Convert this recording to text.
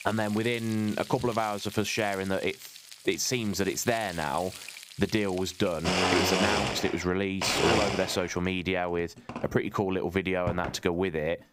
and then within a couple of hours of us sharing that, it it seems that it's there now the deal was done it was announced it was released all over their social media with a pretty cool little video and that to go with it